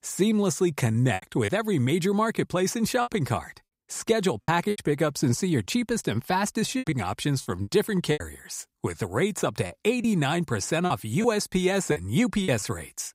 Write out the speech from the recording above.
seamlessly connect with every major marketplace and shopping cart. Schedule package pickups and see your cheapest and fastest shipping options from different carriers. With rates up to 89% off USPS and UPS rates.